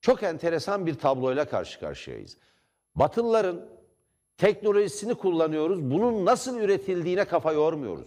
Çok enteresan bir tabloyla karşı karşıyayız. Batılıların teknolojisini kullanıyoruz, bunun nasıl üretildiğine kafa